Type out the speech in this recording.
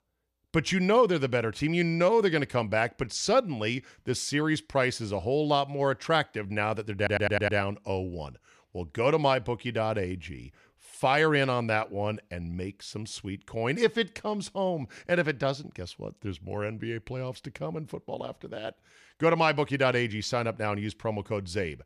but you know they're the better team. You know they're going to come back, but suddenly the series price is a whole lot more attractive now that they're down 0-1. Well, go to mybookie.ag, fire in on that one, and make some sweet coin if it comes home. And if it doesn't, guess what? There's more NBA playoffs to come and football after that go to mybookie.ag sign up now and use promo code zabe